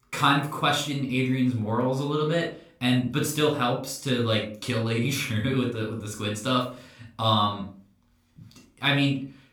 kind of question Adrian's morals a little bit, and but still helps to like kill Lady True with the with the squid stuff. Um I mean